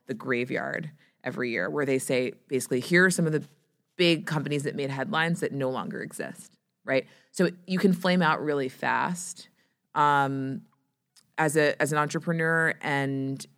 the graveyard every year, where they say basically here are some of the big companies that made headlines that no longer exist. Right, so you can flame out really fast um, as a as an entrepreneur. And